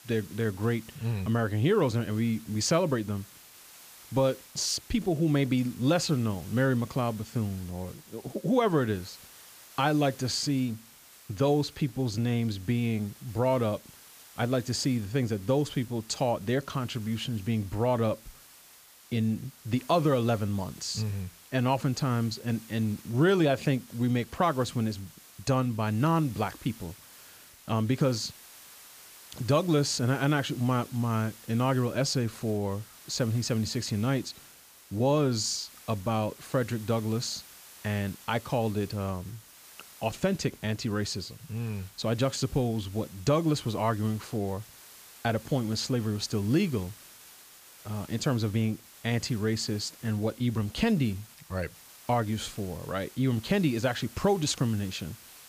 they're they're great mm. American heroes, and we we celebrate them. But people who may be lesser known, Mary McLeod Bethune or whoever it is, I like to see those people's names being brought up i'd like to see the things that those people taught their contributions being brought up in the other 11 months mm-hmm. and oftentimes and, and really i think we make progress when it's done by non-black people um, because douglas and I, and actually my my inaugural essay for 1776 17, nights was about frederick douglass and i called it um, Authentic anti-racism. Mm. So I juxtapose what Douglas was arguing for at a point when slavery was still legal, uh, in terms of being anti-racist, and what Ibram Kendi right. argues for. Right. Ibram Kendi is actually pro discrimination.